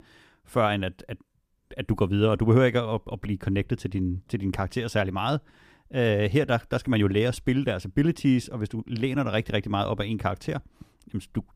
før end at, at, at du går videre og du behøver ikke at, at blive connected til din til din karakter særlig meget. Uh, her, der, der skal man jo lære at spille deres abilities, og hvis du læner dig rigtig, rigtig meget op af en karakter, jamen du,